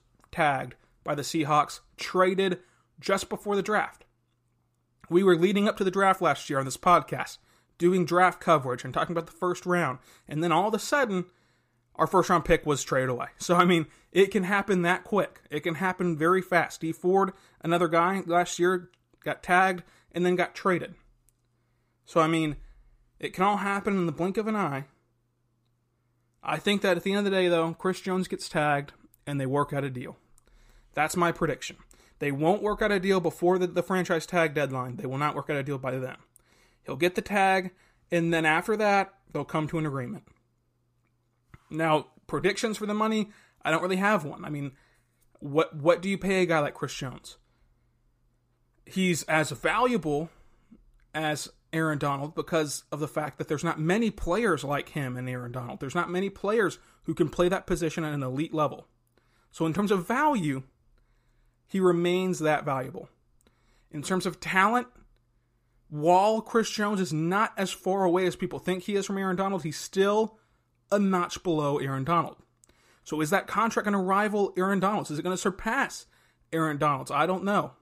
tagged by the Seahawks, traded just before the draft. We were leading up to the draft last year on this podcast, doing draft coverage and talking about the first round, and then all of a sudden our first round pick was traded away. So, I mean, it can happen that quick. It can happen very fast. D Ford, another guy last year, got tagged and then got traded. So, I mean, it can all happen in the blink of an eye. I think that at the end of the day, though, Chris Jones gets tagged and they work out a deal. That's my prediction. They won't work out a deal before the franchise tag deadline. They will not work out a deal by then. He'll get the tag and then after that, they'll come to an agreement. Now predictions for the money I don't really have one I mean what what do you pay a guy like Chris Jones he's as valuable as Aaron Donald because of the fact that there's not many players like him and Aaron Donald there's not many players who can play that position at an elite level so in terms of value he remains that valuable in terms of talent while Chris Jones is not as far away as people think he is from Aaron Donald he's still a notch below Aaron Donald. So is that contract gonna rival Aaron Donald's? Is it gonna surpass Aaron Donald's? I don't know.